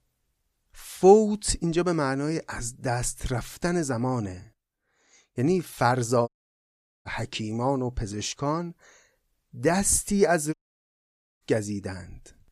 فوت اینجا به معنای از دست رفتن زمانه یعنی فرزانگان حکیمان و پزشکان دستی از گزیدند